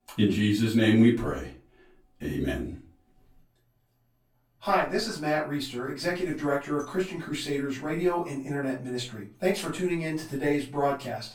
In Jesus' name we pray. Amen. Hi, this is Matt Reister, Executive Director of Christian Crusaders Radio and Internet Ministry. Thanks for tuning in to today's broadcast.